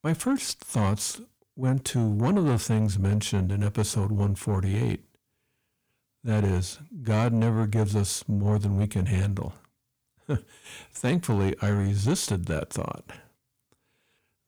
My first thoughts went to one of the things mentioned in episode 148 that is, God never gives us more than we can handle. Thankfully, I resisted that thought.